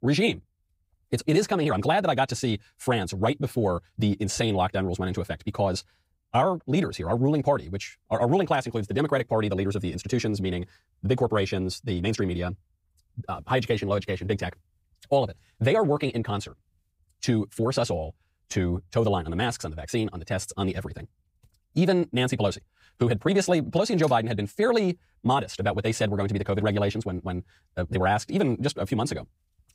regime. It's, it is coming here. I'm glad that I got to see France right before the insane lockdown rules went into effect because our leaders here, our ruling party, which our, our ruling class includes the Democratic Party, the leaders of the institutions, meaning the big corporations, the mainstream media. Uh, high education, low education, big tech, all of it. They are working in concert to force us all to toe the line on the masks, on the vaccine, on the tests, on the everything. Even Nancy Pelosi, who had previously, Pelosi and Joe Biden had been fairly modest about what they said were going to be the COVID regulations when, when uh, they were asked, even just a few months ago.